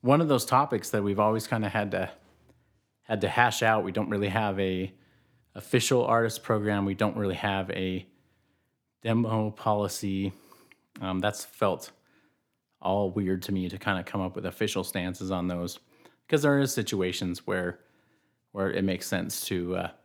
one of those topics that we've always kind of had to, had to hash out. We don't really have an official artist program. We don't really have a demo policy um, that's felt all weird to me to kind of come up with official stances on those because there are situations where, where it makes sense to, uh,